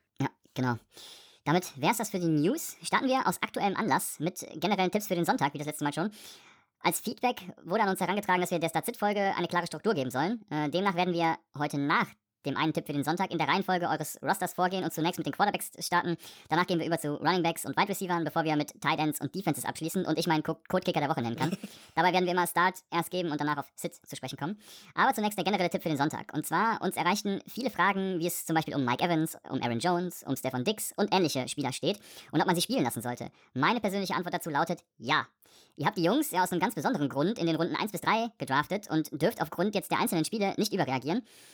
Ja, genau. Damit wäre es das für die News. Starten wir aus aktuellem Anlass mit generellen Tipps für den Sonntag, wie das letzte Mal schon. Als Feedback wurde an uns herangetragen, dass wir der zit folge eine klare Struktur geben sollen. Demnach werden wir heute nach dem einen tipp für den sonntag in der reihenfolge eures rosters vorgehen und zunächst mit den quarterbacks starten danach gehen wir über zu running backs und wide receivers bevor wir mit tight ends und defenses abschließen und ich meinen codekicker der woche nennen kann dabei werden wir immer start erst geben und danach auf sit zu sprechen kommen aber zunächst der generelle Tipp für den Sonntag. Und zwar uns erreichten viele Fragen, wie es zum Beispiel um Mike Evans, um Aaron Jones, um Stefan Dix und ähnliche Spieler steht und ob man sie spielen lassen sollte. Meine persönliche Antwort dazu lautet ja. Ihr habt die Jungs ja aus einem ganz besonderen Grund in den Runden 1 bis 3 gedraftet und dürft aufgrund jetzt der einzelnen Spiele nicht überreagieren.